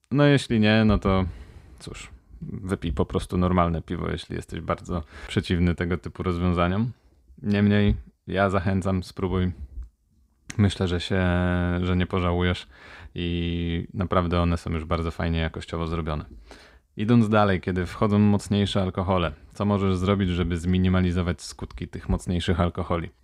No jeśli nie, no to cóż, wypij po prostu normalne piwo, jeśli jesteś bardzo przeciwny tego typu rozwiązaniom. Niemniej, ja zachęcam, spróbuj. Myślę, że się, że nie pożałujesz, i naprawdę one są już bardzo fajnie jakościowo zrobione. Idąc dalej, kiedy wchodzą mocniejsze alkohole, co możesz zrobić, żeby zminimalizować skutki tych mocniejszych alkoholi?